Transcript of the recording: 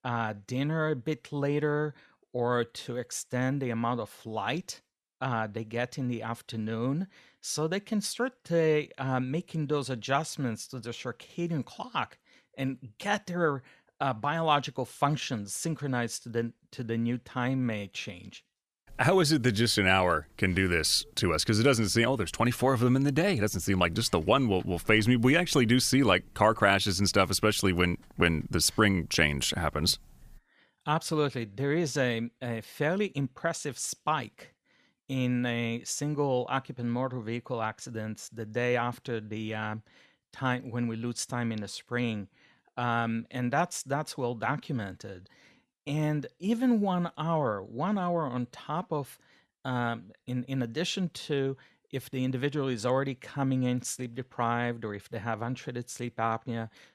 uh, dinner a bit later or to extend the amount of light uh, they get in the afternoon. So they can start to, uh, making those adjustments to the circadian clock and get their uh, biological functions synchronized to the, to the new time may change how is it that just an hour can do this to us because it doesn't seem oh there's 24 of them in the day it doesn't seem like just the one will, will phase me we actually do see like car crashes and stuff especially when when the spring change happens absolutely there is a, a fairly impressive spike in a single occupant motor vehicle accidents the day after the uh, time when we lose time in the spring um, and that's that's well documented and even one hour, one hour on top of, um, in, in addition to if the individual is already coming in sleep deprived or if they have untreated sleep apnea,